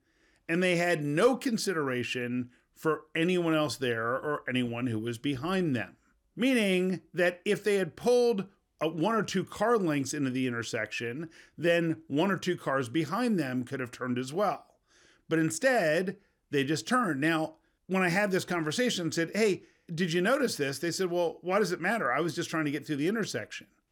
and they had no consideration for anyone else there or anyone who was behind them. Meaning that if they had pulled one or two car lengths into the intersection, then one or two cars behind them could have turned as well. But instead, they just turned. Now, when I had this conversation and said, Hey, did you notice this? They said, Well, why does it matter? I was just trying to get through the intersection.